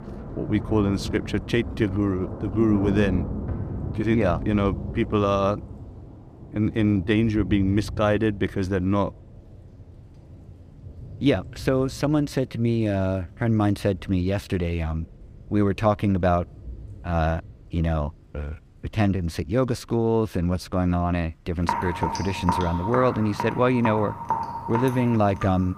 what we call in the scripture "chaitya guru," the guru within. Do you, think, yeah. you know people are in in danger of being misguided because they're not? Yeah. So someone said to me, friend uh, mine said to me yesterday. um We were talking about uh you know uh, attendance at yoga schools and what's going on in uh, different spiritual traditions around the world, and he said, "Well, you know, we're we're living like." um